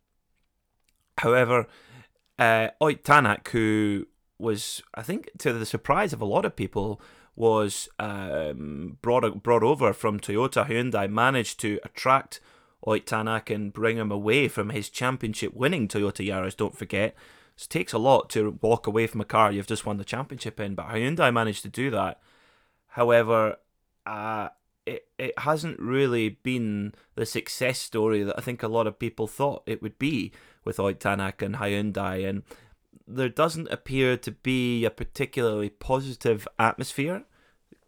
However, uh, Oit Tanak, who was, I think, to the surprise of a lot of people, was um, brought brought over from Toyota. Hyundai managed to attract Oitana and bring him away from his championship-winning Toyota Yaris. Don't forget, it takes a lot to walk away from a car you've just won the championship in. But Hyundai managed to do that. However, uh, it it hasn't really been the success story that I think a lot of people thought it would be with Oitana and Hyundai and. There doesn't appear to be a particularly positive atmosphere,